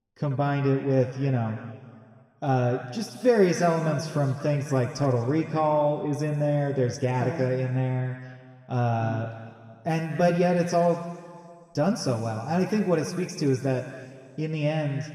Combined it with you know, uh, just various elements from things like Total Recall is in there. There's Gattaca uh-huh. in there, uh, uh-huh. and but yet it's all done so well. And I think what it speaks to is that in the end,